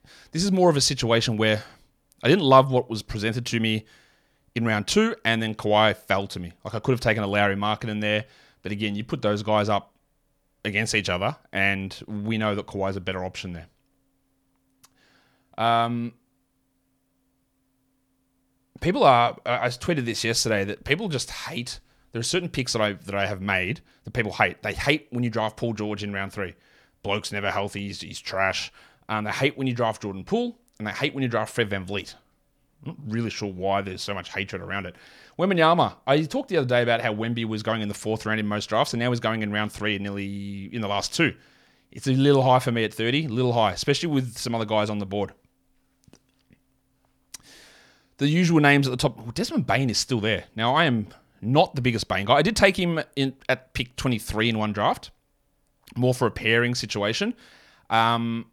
this is more of a situation where I didn't love what was presented to me in round two, and then Kawhi fell to me. Like I could have taken a Lowry Market in there. But again, you put those guys up against each other, and we know that Kawhi is a better option there. Um, People are, I tweeted this yesterday that people just hate. There are certain picks that I, that I have made that people hate. They hate when you draft Paul George in round three. Bloke's never healthy, he's, he's trash. And um, They hate when you draft Jordan Poole, and they hate when you draft Fred Van Vliet. I'm not really sure why there's so much hatred around it. Weminyama, I talked the other day about how Wemby was going in the fourth round in most drafts, and now he's going in round three nearly in the last two. It's a little high for me at 30, a little high, especially with some other guys on the board the usual names at the top. desmond bain is still there. now, i am not the biggest bain guy. i did take him in at pick 23 in one draft. more for a pairing situation. Um,